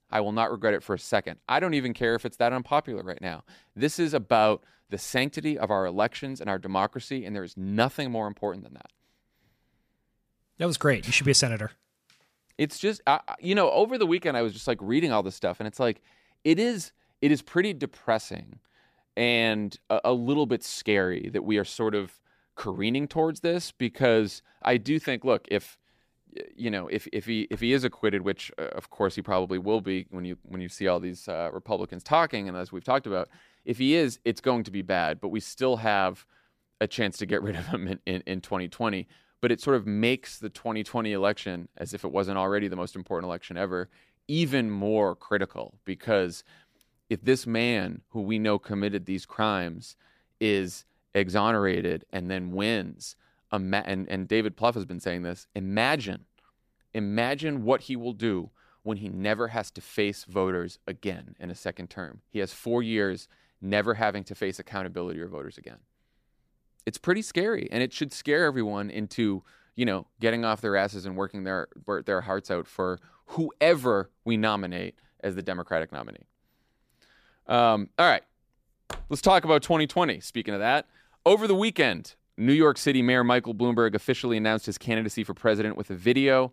i will not regret it for a second i don't even care if it's that unpopular right now this is about the sanctity of our elections and our democracy and there is nothing more important than that that was great you should be a senator it's just I, you know over the weekend i was just like reading all this stuff and it's like it is it is pretty depressing and a, a little bit scary that we are sort of careening towards this because i do think look if you know, if, if he if he is acquitted, which of course he probably will be when you when you see all these uh, Republicans talking and as we've talked about, if he is, it's going to be bad. But we still have a chance to get rid of him in, in, in 2020. But it sort of makes the 2020 election as if it wasn't already the most important election ever even more critical because if this man who we know committed these crimes is exonerated and then wins, um, and, and David Pluff has been saying this. Imagine, imagine what he will do when he never has to face voters again in a second term. He has four years never having to face accountability or voters again. It's pretty scary. And it should scare everyone into, you know, getting off their asses and working their, their hearts out for whoever we nominate as the Democratic nominee. Um, all right. Let's talk about 2020. Speaking of that, over the weekend, new york city mayor michael bloomberg officially announced his candidacy for president with a video